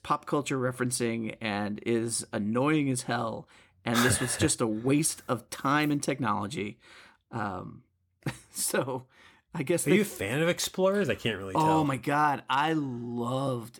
pop culture referencing and is annoying as hell, and this was just a waste of time and technology, um, so. I guess Are they, you a fan of Explorers? I can't really oh tell. Oh my God. I loved